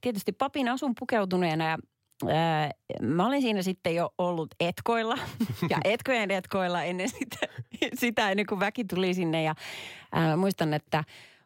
tietysti papin asun pukeutuneena ja mä olin siinä sitten jo ollut etkoilla ja etkojen etkoilla ennen sitä, sitä ennen kuin väki tuli sinne. Ja ää, muistan, että